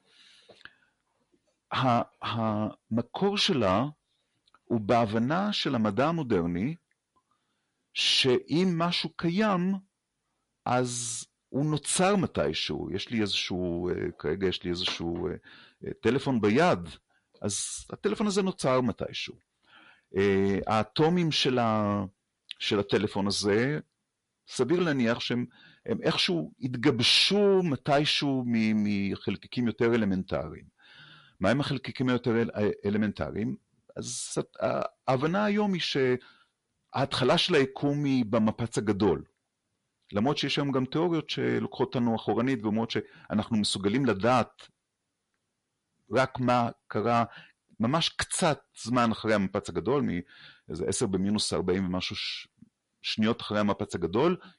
הה, המקור שלה הוא בהבנה של המדע המודרני, שאם משהו קיים, אז הוא נוצר מתישהו. יש לי איזשהו, כרגע יש לי איזשהו טלפון ביד, אז הטלפון הזה נוצר מתישהו. האטומים של, של הטלפון הזה, סביר להניח שהם איכשהו התגבשו מתישהו מחלקיקים יותר אלמנטריים. מהם החלקיקים היותר אל- אלמנטריים? אז הת, ההבנה היום היא שההתחלה של היקום היא במפץ הגדול. למרות שיש היום גם תיאוריות שלוקחות אותנו אחורנית ואומרות שאנחנו מסוגלים לדעת רק מה קרה ממש קצת זמן אחרי המפץ הגדול, מאיזה עשר במינוס ארבעים ומשהו ש... שניות אחרי המפץ הגדול,